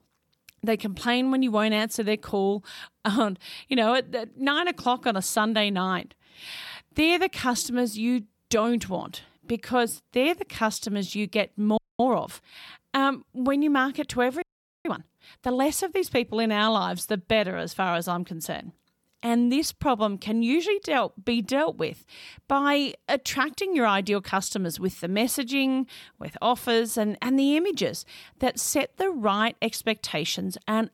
They complain when you won't answer their call on, you know, at nine o'clock on a Sunday night. They're the customers you don't want because they're the customers you get more of um, when you market to everyone. The less of these people in our lives, the better, as far as I'm concerned. And this problem can usually dealt, be dealt with by attracting your ideal customers with the messaging, with offers, and, and the images that set the right expectations and